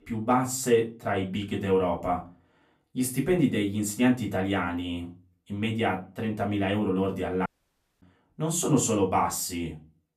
più basse tra i big d'Europa. Gli stipendi degli insegnanti italiani, in media 30.000 euro lordi all'anno, non sono solo bassi,